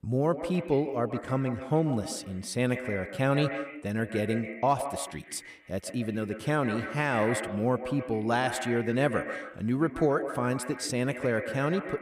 More people are becoming homeless in Santa Clara County than are getting off the streets. That's even though the county housed more people last year than ever. A new report finds that Santa Clara County